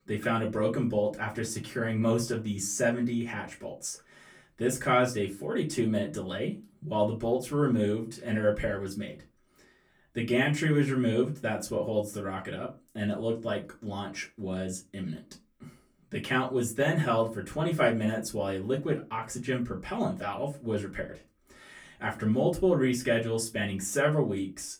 they found a broken bolt after securing most of the 70 hatch bolts. This caused a 42 minute delay while the bolts were removed and a repair was made. The gantry was removed, that's what holds the rocket up, and it looked like launch was imminent. The count was then held for 25 minutes while a liquid oxygen propellant valve was repaired. After multiple reschedules spanning several weeks,